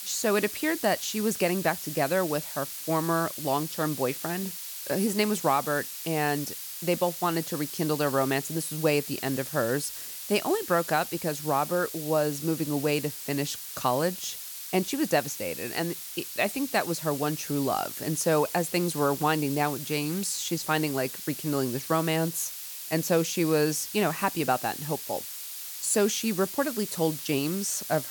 So, it appeared that she was getting back together with her former long term boyfriend. His name was Robert, and they both wanted to rekindle their romance. And this was way at the end of hers. They only broke up because Robert was moving away to finish college and she was devastated and i think that was her one true love and so as things were winding down with james she's finding like rekindling this romance and so she was you know happy about that and hopeful so she reportedly told james of